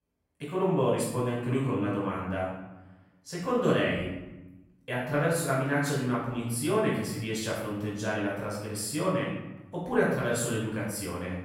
E Colombo risponde anche lui con una domanda. Secondo lei, è attraverso la minaccia di una punizione che si riesce a fronteggiare la trasgressione oppure attraverso l'educazione?